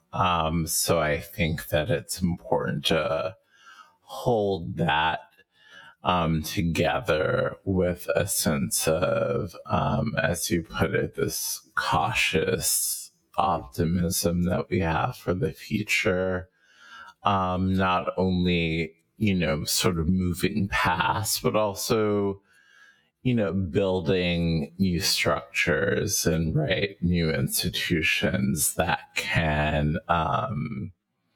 um, so i think that it's important to hold that um, together with a sense of um, as you put it this cautious Optimism that we have for the future, um, not only you know, sort of moving past, but also you know, building new structures and right, new institutions that can um,